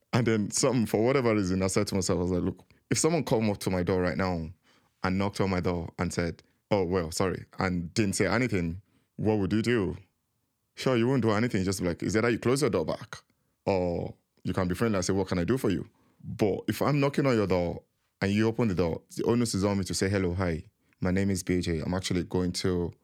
And then some, for whatever reason, I said to myself, I was like, look, if someone came up to my door right now and knocked on my door and said, oh, well, sorry, and didn't say anything, what would you do? Sure, you won't do anything. You just be like, is that that you close your door back? Or you can be friendly and say, What can I do for you? But if I'm knocking on your door and you open the door, the onus is on me to say, hello, hi. My name is BJ. I'm actually going to